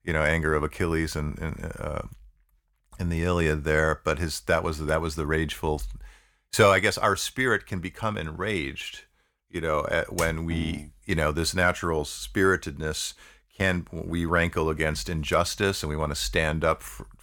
you know anger of Achilles and in uh, the Iliad there, but his that was that was the rageful. So I guess our spirit can become enraged, you know, at, when we, you know, this natural spiritedness can we rankle against injustice and we want to stand up for,